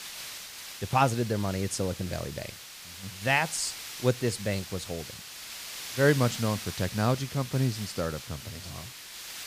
deposited their money at Silicon Valley Bank. Mm-hmm. That's what this bank was holding. Very much known for technology companies and startup companies. Uh-huh.